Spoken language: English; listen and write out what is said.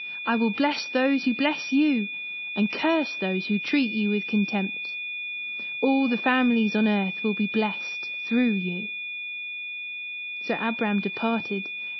I will bless those who bless you and curse those who treat you with contempt all the families on earth will be blessed through you so abram departed